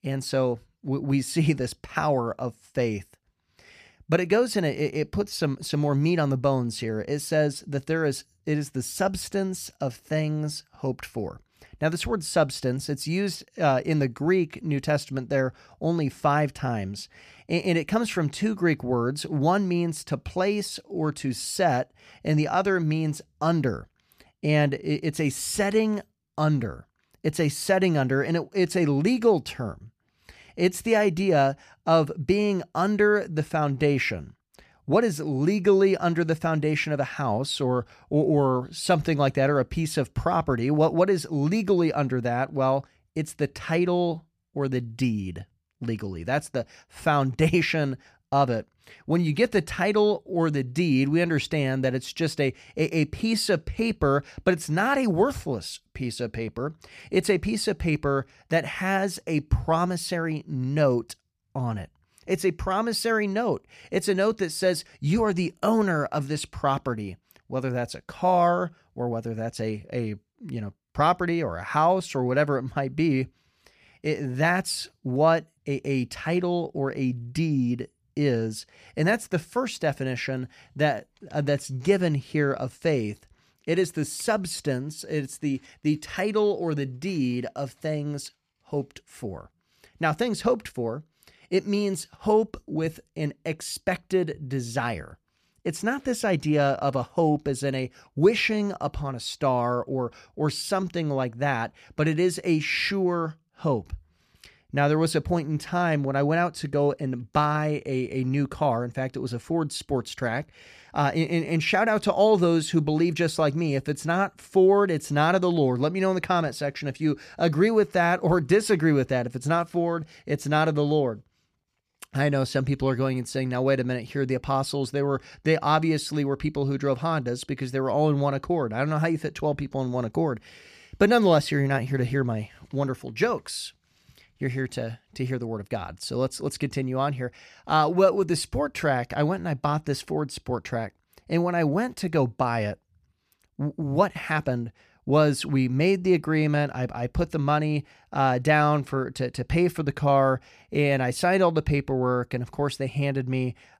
And so we see this power of faith but it goes in it puts some, some more meat on the bones here it says that there is it is the substance of things hoped for now this word substance it's used in the greek new testament there only five times and it comes from two greek words one means to place or to set and the other means under and it's a setting under it's a setting under and it's a legal term it's the idea of being under the foundation. What is legally under the foundation of a house or, or or something like that or a piece of property? What, what is legally under that? Well, it's the title or the deed legally. That's the foundation. Of it. When you get the title or the deed, we understand that it's just a, a, a piece of paper, but it's not a worthless piece of paper. It's a piece of paper that has a promissory note on it. It's a promissory note. It's a note that says, You are the owner of this property, whether that's a car or whether that's a, a you know property or a house or whatever it might be. It, that's what a, a title or a deed is is and that's the first definition that uh, that's given here of faith it is the substance it's the the title or the deed of things hoped for now things hoped for it means hope with an expected desire it's not this idea of a hope as in a wishing upon a star or or something like that but it is a sure hope now there was a point in time when i went out to go and buy a, a new car in fact it was a ford sports track uh, and, and shout out to all those who believe just like me if it's not ford it's not of the lord let me know in the comment section if you agree with that or disagree with that if it's not ford it's not of the lord i know some people are going and saying now wait a minute here are the apostles they were they obviously were people who drove hondas because they were all in one accord i don't know how you fit 12 people in one accord but nonetheless you're not here to hear my wonderful jokes you're here to to hear the word of God. So let's let's continue on here. Uh, well, with the sport track, I went and I bought this Ford Sport Track. And when I went to go buy it, w- what happened was we made the agreement. I, I put the money uh, down for to, to pay for the car, and I signed all the paperwork. And of course, they handed me